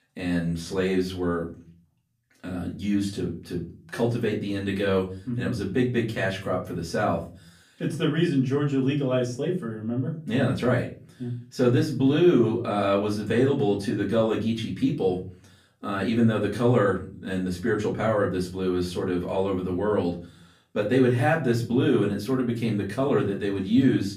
and slaves were uh, used to to cultivate the indigo, mm-hmm. and it was a big, big cash crop for the South. It's the reason Georgia legalized slavery, remember? Yeah, that's right. Yeah. So, this blue uh, was available to the Gullah Geechee people, uh, even though the color and the spiritual power of this blue is sort of all over the world. But they would have this blue, and it sort of became the color that they would use